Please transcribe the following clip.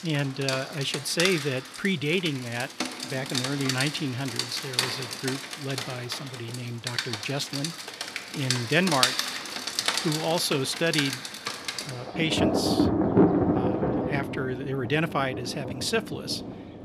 and uh, I should say that predating that back in the early nineteen hundreds there was a group led by somebody named Dr. Jestlin in Denmark who also studied uh, patients um, after they were identified as having syphilis